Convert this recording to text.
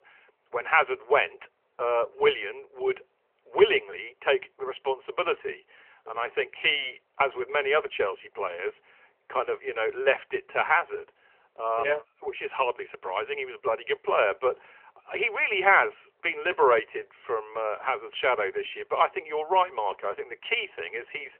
when Hazard went, uh, William would. Willingly take the responsibility, and mm-hmm. I think he, as with many other Chelsea players, kind of you know left it to Hazard, um, yeah. which is hardly surprising. He was a bloody good player, but he really has been liberated from uh, Hazard's shadow this year. But I think you're right, Mark. I think the key thing is he's